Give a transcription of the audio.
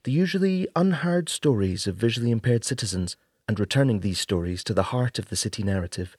the usually unheard stories of visually impaired citizens and returning these stories to the heart of the city narrative.